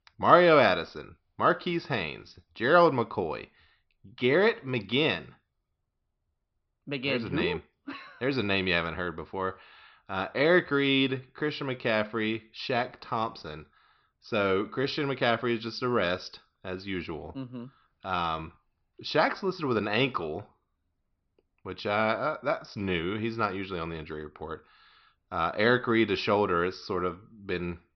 Mario Addison, Marquise Haynes, Gerald McCoy, Garrett McGinn. Begin. There's a name. There's a name you haven't heard before. Uh, Eric Reed, Christian McCaffrey, Shaq Thompson. So Christian McCaffrey is just a rest as usual. Mm-hmm. Um, Shaq's listed with an ankle, which uh, uh, that's new. He's not usually on the injury report. Uh, Eric Reed, a shoulder. has sort of been